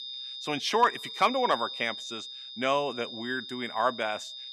so in short if you come to one of our campuses know that we're doing our best